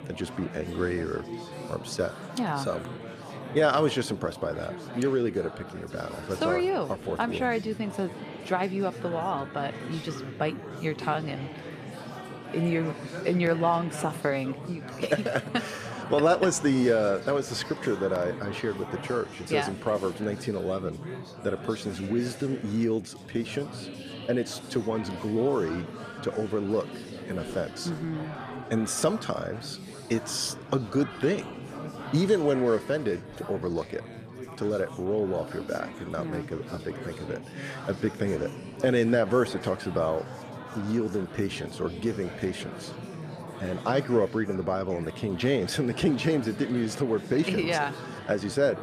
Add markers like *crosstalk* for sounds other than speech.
than just be angry or or upset. Yeah. So, yeah, I was just impressed by that. You're really good at picking your battles. That's so our, are you. Our I'm move. sure I do things that drive you up the wall, but you just bite your tongue and. In your in your long suffering, you *laughs* *laughs* well that was the uh that was the scripture that I, I shared with the church. It says yeah. in Proverbs 1911 that a person's wisdom yields patience, and it's to one's glory to overlook an offense. Mm-hmm. And sometimes it's a good thing, even when we're offended, to overlook it, to let it roll off your back and not yeah. make a, a big think of it. A big thing of it. And in that verse, it talks about yielding patience or giving patience and I grew up reading the Bible in the King James and the King James it didn't use the word patience yeah. as you said